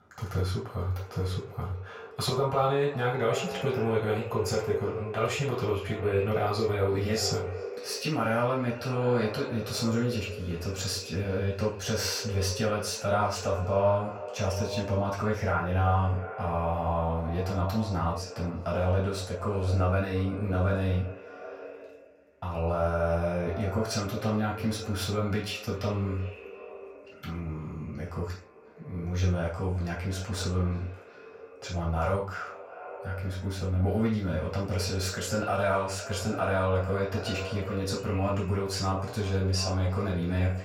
Tak to je super, tak to je super. A jsou tam plány nějak další, třeba k tomu jako nějaký koncert, jako další nebo tohle spíš bude jako je jednorázové a uvidí je, se? S tím areálem je to, je, to, je to, samozřejmě těžký, je to, přes, je to přes 200 let stará stavba, částečně památkově chráněná a je to na tom znát, ten areál je dost jako znavený, unavený. Ale jako chcem to tam nějakým způsobem, byť to tam jako můžeme jako v nějakým způsobem, třeba na rok nějakým způsobem, nebo uvidíme, jo, tam prostě skrz ten areál, skrz ten areál, jako je to těžký jako něco promovat do budoucna, protože my sami jako nevíme, jak,